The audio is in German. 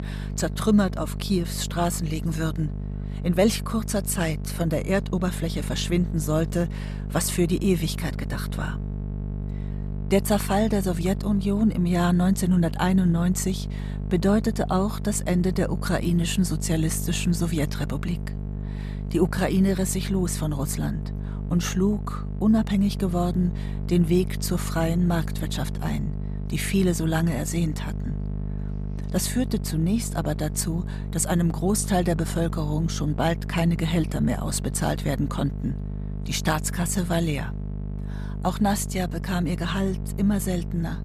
zertrümmert auf Kiews Straßen legen würden, in welch kurzer Zeit von der Erdoberfläche verschwinden sollte, was für die Ewigkeit gedacht war. Der Zerfall der Sowjetunion im Jahr 1991 bedeutete auch das Ende der ukrainischen sozialistischen Sowjetrepublik. Die Ukraine riss sich los von Russland und schlug unabhängig geworden den Weg zur freien Marktwirtschaft ein, die viele so lange ersehnt hatten. Das führte zunächst aber dazu, dass einem Großteil der Bevölkerung schon bald keine Gehälter mehr ausbezahlt werden konnten. Die Staatskasse war leer. Auch Nastja bekam ihr Gehalt immer seltener.